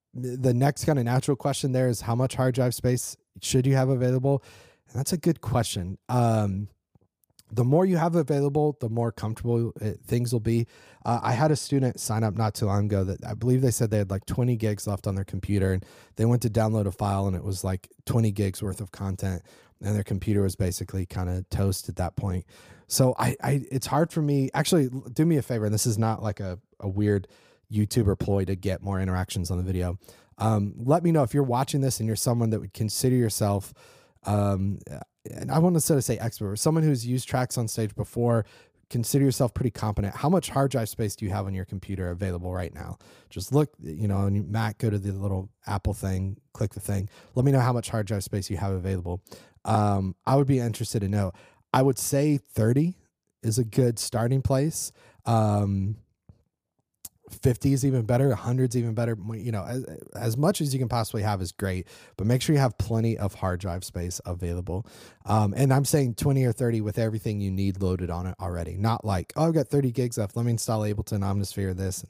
the next kind of natural question there is how much hard drive space should you have available? And that's a good question. Um, the more you have available, the more comfortable things will be. Uh, I had a student sign up not too long ago that I believe they said they had like 20 gigs left on their computer, and they went to download a file, and it was like 20 gigs worth of content, and their computer was basically kind of toast at that point. So, I, I it's hard for me actually. Do me a favor, and this is not like a, a weird YouTuber ploy to get more interactions on the video. Um, let me know if you're watching this and you're someone that would consider yourself. Um, and I want to sort of say expert or someone who's used tracks on stage before consider yourself pretty competent. How much hard drive space do you have on your computer available right now? Just look, you know, and Matt go to the little Apple thing, click the thing. Let me know how much hard drive space you have available. Um, I would be interested to know, I would say 30 is a good starting place. Um, 50 is even better, Hundreds even better. You know, as, as much as you can possibly have is great, but make sure you have plenty of hard drive space available. Um, and I'm saying 20 or 30 with everything you need loaded on it already. Not like, oh, I've got 30 gigs left. Let me install Ableton, Omnisphere, this